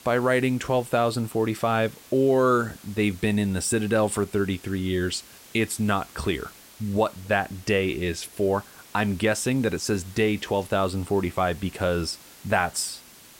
by writing 12,045, or they've been in the Citadel for 33 years. It's not clear what that day is for. I'm guessing that it says day 12,045 because that's